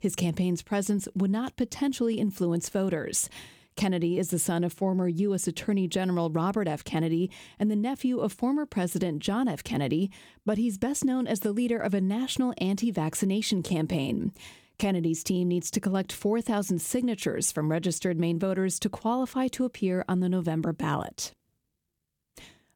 his campaign's presence would not potentially influence voters. Kennedy is the son of former U.S. Attorney General Robert F. Kennedy and the nephew of former President John F. Kennedy, but he's best known as the leader of a national anti vaccination campaign. Kennedy's team needs to collect 4,000 signatures from registered Maine voters to qualify to appear on the November ballot.